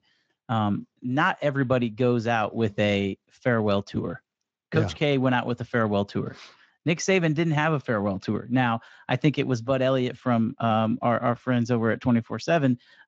um, not everybody goes out with a farewell tour. Coach yeah. K went out with a farewell tour. Nick Saban didn't have a farewell tour. Now, I think it was Bud Elliott from um, our, our friends over at Twenty Four